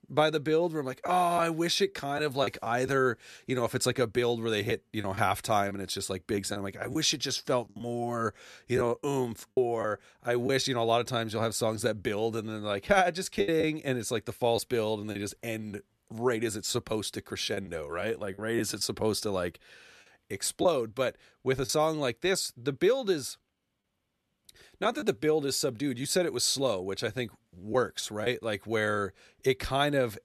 by the build where I'm like, oh, I wish it kind of like either, you know, if it's like a build where they hit, you know, halftime and it's just like big sound, I'm like, I wish it just felt more, you know, oomph. Or I wish, you know, a lot of times you'll have songs that build and then they're like, ha, just kidding. And it's like the false build and they just end right as it's supposed to crescendo, right? Like right as it's supposed to like explode. But with a song like this, the build is, not that the build is subdued. You said it was slow, which I think works, right? Like, where it kind of,